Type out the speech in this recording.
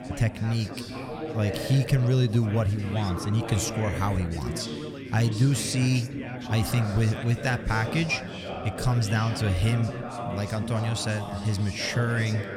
the technique. Like he can really do what he wants and he can score how he wants. I do see, I think with with that package, it comes down to him, like Antonio said, his maturing